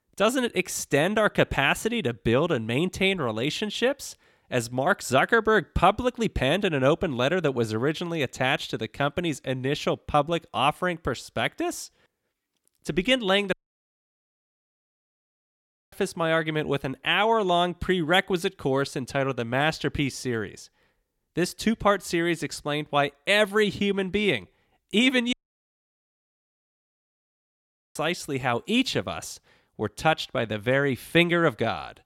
Doesn't it extend our capacity to build and maintain relationships, as Mark Zuckerberg publicly penned in an open letter that was originally attached to the company's initial public offering prospectus? To begin laying the preface my argument with an hour long prerequisite course entitled The Masterpiece Series. This two part series explained why every human being, even you, precisely how each of us were touched by the very finger of God.